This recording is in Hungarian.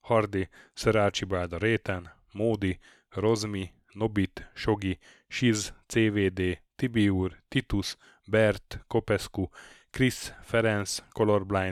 Hardi, Szerácsi a Réten, Módi, Rozmi, Nobit, Sogi, Siz, CVD, Tibiúr, Titus, Bert, Kopesku, Krisz, Ferenc,